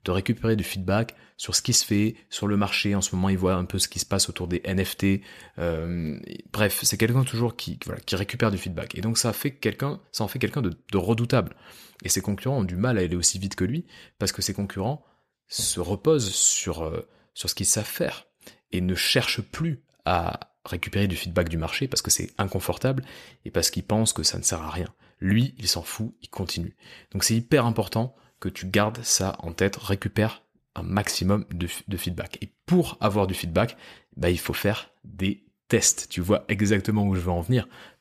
de récupérer du feedback sur ce qui se fait, sur le marché. En ce moment, il voit un peu ce qui se passe autour des NFT. Euh, bref, c'est quelqu'un toujours qui, voilà, qui récupère du feedback. Et donc ça fait quelqu'un, ça en fait quelqu'un de, de redoutable. Et ses concurrents ont du mal à aller aussi vite que lui, parce que ses concurrents mmh. se reposent sur, euh, sur ce qu'ils savent faire et ne cherchent plus à récupérer du feedback du marché parce que c'est inconfortable et parce qu'il pense que ça ne sert à rien. Lui, il s'en fout, il continue. Donc c'est hyper important que tu gardes ça en tête, récupère un maximum de, de feedback. Et pour avoir du feedback, bah, il faut faire des tests. Tu vois exactement où je veux en venir.